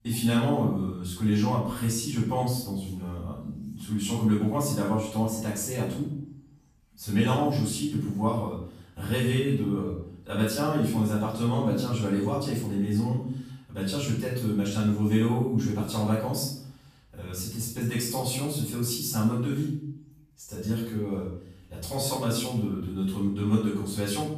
Et finalement, euh, ce que les gens apprécient, je pense, dans une, une solution comme le Bon Coin, c'est d'avoir justement cet accès à tout. Ce mélange aussi, de pouvoir euh, rêver de. Euh, ah bah tiens, ils font des appartements, bah tiens, je vais aller voir, tiens, ils font des maisons, bah tiens, je vais peut-être euh, m'acheter un nouveau vélo ou je vais partir en vacances. Euh, cette espèce d'extension se fait aussi, c'est un mode de vie. C'est-à-dire que. Euh, la transformation de, de notre de mode de consommation